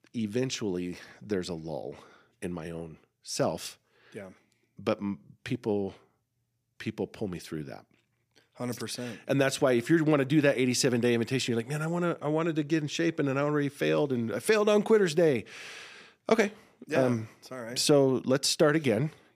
Eventually, there's a lull in my own self. Yeah, but m- people people pull me through that. Hundred percent. And that's why if you want to do that eighty seven day invitation, you're like, man, I want to. I wanted to get in shape and then I already failed and I failed on Quitter's Day. Okay. Yeah. Um, it's all right. So let's start again.